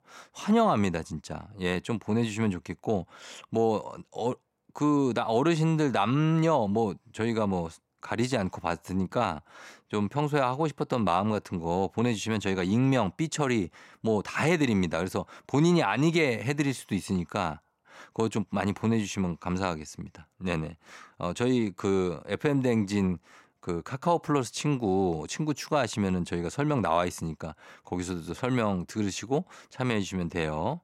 환영합니다 진짜 예좀 보내주시면 좋겠고 뭐~ 어~ 그~ 나, 어르신들 남녀 뭐~ 저희가 뭐~ 가리지 않고 봤으니까 좀 평소에 하고 싶었던 마음 같은 거 보내주시면 저희가 익명, 삐처리 뭐다 해드립니다. 그래서 본인이 아니게 해드릴 수도 있으니까 그거 좀 많이 보내주시면 감사하겠습니다. 네네. 어, 저희 그 f m 댕진그 카카오 플러스 친구, 친구 추가하시면은 저희가 설명 나와 있으니까 거기서도 설명 들으시고 참여해 주시면 돼요.